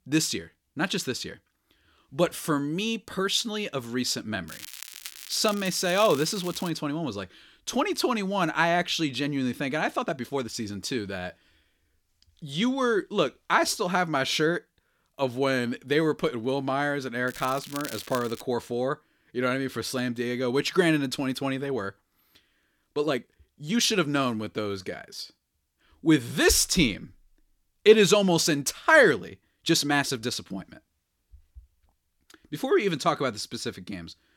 this year. Not just this year, but for me personally, of recent memory. Some may say, oh, this is what 2021 was like. 2021, I actually genuinely think, and I thought that before the season too, that you were, look, I still have my shirt of when they were putting Will Myers and Eric Cosmer as part of the core four, you know what I mean, for Slam Diego, which granted in 2020 they were. But like, you should have known with those guys. With this team, it is almost entirely. Just massive disappointment. Before we even talk about the specific games,